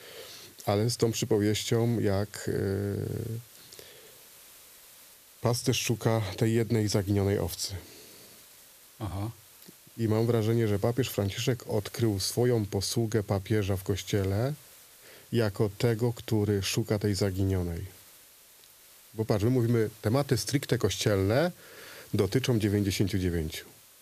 ale z tą przypowieścią, jak yy, pasterz szuka tej jednej zaginionej owcy. Aha. I mam wrażenie, że papież Franciszek odkrył swoją posługę papieża w kościele, jako tego, który szuka tej zaginionej. Bo patrz, my mówimy, tematy stricte kościelne dotyczą 99.